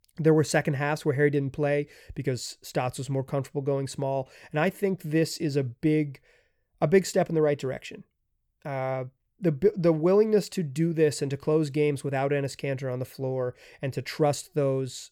there were second halves where Harry didn't play because Stotts was more comfortable going small. And I think this is a big, a big step in the right direction. Uh, the the willingness to do this and to close games without Ennis Kanter on the floor and to trust those